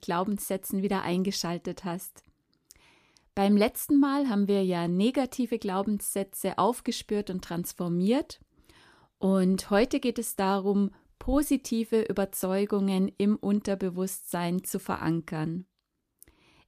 Glaubenssätzen wieder eingeschaltet hast. Beim letzten Mal haben wir ja negative Glaubenssätze aufgespürt und transformiert. Und heute geht es darum, positive Überzeugungen im Unterbewusstsein zu verankern.